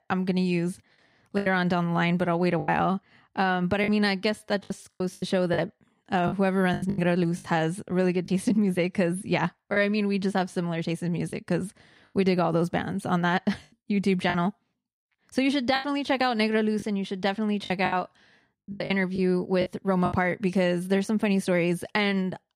I'm gonna use later on down the line, but I'll wait a while. Um, but I mean I guess that just goes to show that uh, whoever runs Negra Luz has really good taste in music because yeah. Or I mean we just have similar taste in music because we dig all those bands on that YouTube channel. So you should definitely check out Negro Luz and you should definitely check out the interview with Roma Part because there's some funny stories and